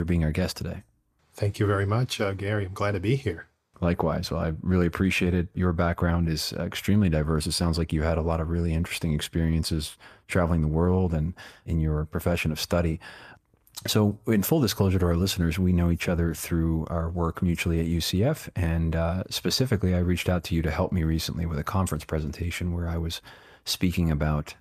being our guest today. Thank you very much, uh, Gary. I'm glad to be here. Likewise. Well, I really appreciate it. Your background is extremely diverse. It sounds like you had a lot of really interesting experiences traveling the world and in your profession of study. So, in full disclosure to our listeners, we know each other through our work mutually at UCF. And uh, specifically, I reached out to you to help me recently with a conference presentation where I was speaking about